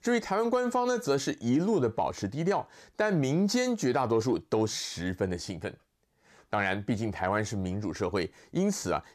至于台湾官方呢，则是一路的保持低调，但民间绝大多数都十分的兴奋。当然，毕竟台湾是民主社会，因此啊